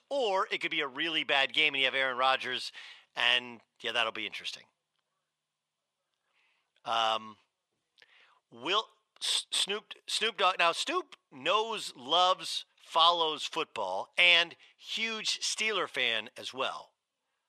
Or it could be a really bad game and you have Aaron Rodgers. And yeah, that'll be interesting. Um, Will Snoop Dogg, Snoop, now Snoop knows, loves, Follows football and huge Steeler fan as well.